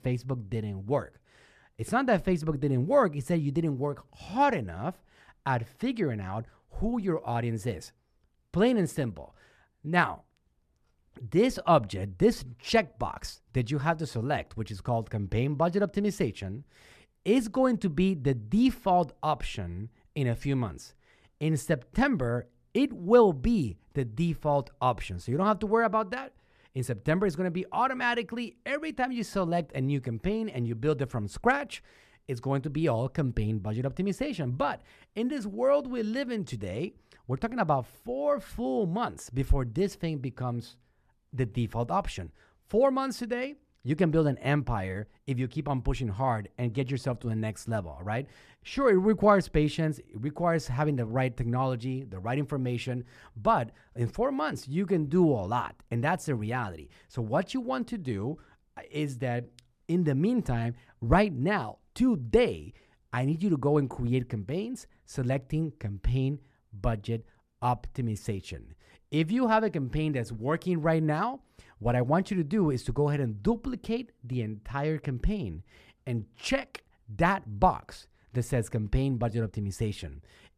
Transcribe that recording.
Facebook didn't work. It's not that Facebook didn't work, it's that you didn't work hard enough at figuring out. Who your audience is. Plain and simple. Now, this object, this checkbox that you have to select, which is called Campaign Budget Optimization, is going to be the default option in a few months. In September, it will be the default option. So you don't have to worry about that. In September, it's going to be automatically every time you select a new campaign and you build it from scratch. It's going to be all campaign budget optimization. But in this world we live in today, we're talking about four full months before this thing becomes the default option. Four months today, you can build an empire if you keep on pushing hard and get yourself to the next level, right? Sure, it requires patience, It requires having the right technology, the right information. But in four months, you can do a lot, and that's the reality. So what you want to do is that in the meantime, right now, Today, I need you to go and create campaigns, selecting campaign budget optimization. If you have a campaign that's working right now, what I want you to do is to go ahead and duplicate the entire campaign and check that box that says campaign budget optimization.